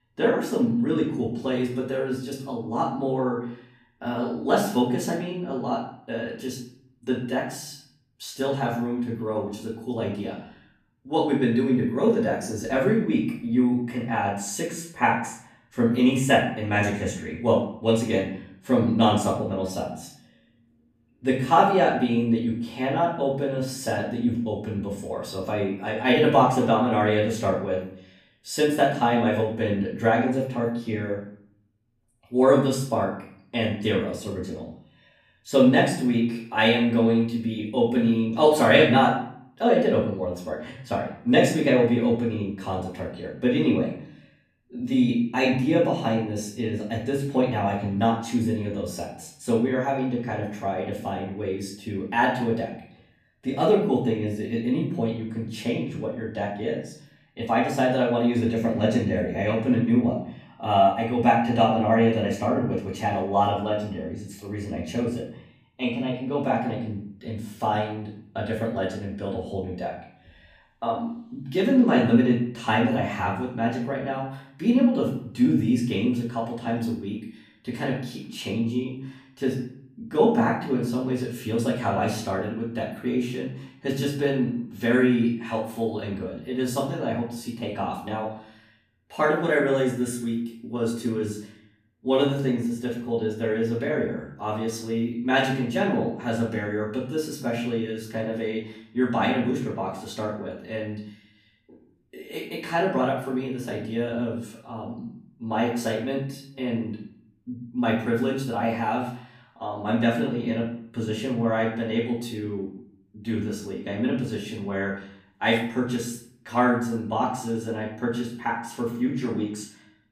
there are some really cool plays, but there is just a lot more, uh, less focus. I mean, a lot uh, just the decks still have room to grow, which is a cool idea. What we've been doing to grow the decks is every week you can add six packs from any set in Magic History. Well, once again, from non-supplemental sets the caveat being that you cannot open a set that you've opened before so if I, I i did a box of dominaria to start with since that time i've opened dragons of tarkir war of the spark and theros original so next week i am going to be opening oh sorry i have not oh i did open war of the spark sorry next week i will be opening cons of tarkir but anyway the idea behind this is at this point now i cannot choose any of those sets so we are having to kind of try to find ways to add to a deck the other cool thing is at any point you can change what your deck is if i decide that i want to use a different legendary i open a new one uh, i go back to dominaria that i started with which had a lot of legendaries it's the reason i chose it and can i can go back and i can and find a different legend and build a whole new deck um, given my limited time that I have with Magic right now, being able to do these games a couple times a week to kind of keep changing, to go back to in some ways, it feels like how I started with deck creation has just been very helpful and good. It is something that I hope to see take off. Now, part of what I realized this week was to is. One of the things that's difficult is there is a barrier. Obviously, magic in general has a barrier, but this especially is kind of a you're buying a booster box to start with. And it, it kind of brought up for me this idea of um, my excitement and my privilege that I have. Um, I'm definitely in a position where I've been able to do this league. I'm in a position where I've purchased cards and boxes and I've purchased packs for future weeks.